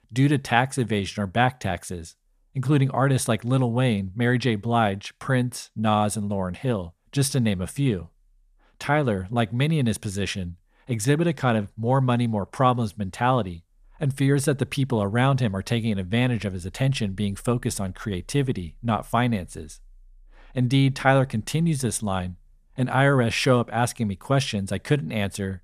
due to tax evasion or back taxes, including artists like Lil Wayne, Mary J. Blige, Prince, Nas, and Lauren Hill, just to name a few. Tyler, like many in his position, exhibit a kind of more money, more problems mentality and fears that the people around him are taking advantage of his attention being focused on creativity not finances indeed tyler continues this line and irs show up asking me questions i couldn't answer